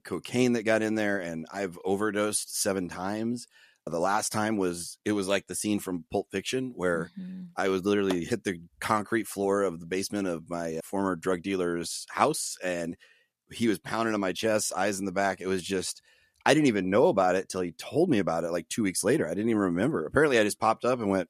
cocaine that got in there, and I've overdosed seven times the last time was it was like the scene from pulp fiction where mm-hmm. i was literally hit the concrete floor of the basement of my former drug dealer's house and he was pounding on my chest eyes in the back it was just i didn't even know about it till he told me about it like 2 weeks later i didn't even remember apparently i just popped up and went